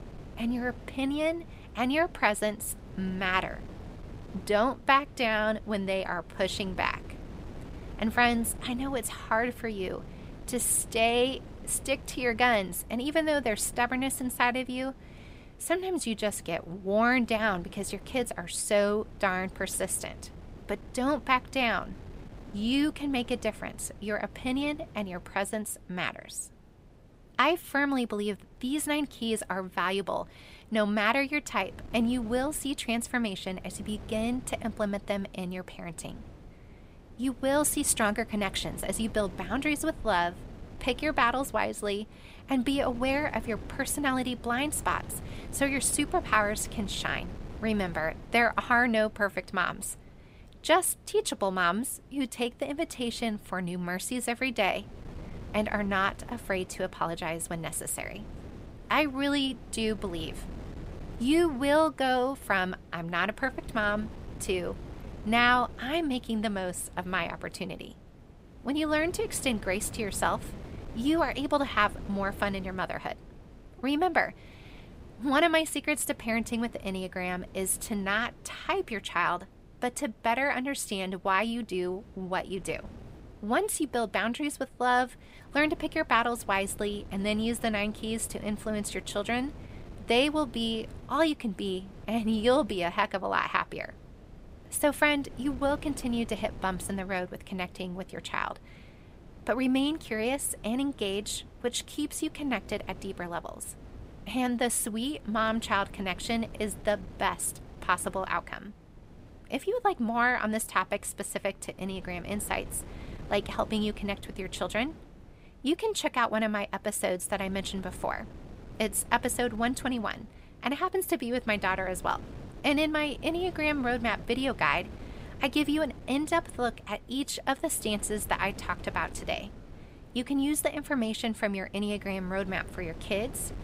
and your opinion and your presence matter. Don't back down when they are pushing back. And friends, I know it's hard for you to stay stick to your guns and even though there's stubbornness inside of you, sometimes you just get worn down because your kids are so darn persistent. But don't back down. You can make a difference. Your opinion and your presence matters. I firmly believe these nine keys are valuable no matter your type, and you will see transformation as you begin to implement them in your parenting. You will see stronger connections as you build boundaries with love, pick your battles wisely, and be aware of your personality blind spots so your superpowers can shine. Remember, there are no perfect moms, just teachable moms who take the invitation for new mercies every day. And are not afraid to apologize when necessary. I really do believe you will go from, I'm not a perfect mom, to, now I'm making the most of my opportunity. When you learn to extend grace to yourself, you are able to have more fun in your motherhood. Remember, one of my secrets to parenting with the Enneagram is to not type your child, but to better understand why you do what you do. Once you build boundaries with love, learn to pick your battles wisely, and then use the nine keys to influence your children, they will be all you can be, and you'll be a heck of a lot happier. So, friend, you will continue to hit bumps in the road with connecting with your child, but remain curious and engaged, which keeps you connected at deeper levels. And the sweet mom child connection is the best possible outcome if you would like more on this topic specific to enneagram insights like helping you connect with your children you can check out one of my episodes that i mentioned before it's episode 121 and it happens to be with my daughter as well and in my enneagram roadmap video guide i give you an in-depth look at each of the stances that i talked about today you can use the information from your enneagram roadmap for your kids